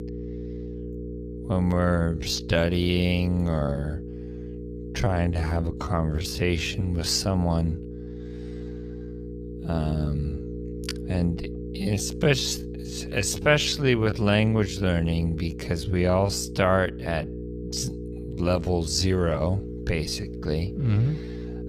when we're studying or trying to have a conversation with someone. Um. And especially especially with language learning, because we all start at level zero, basically,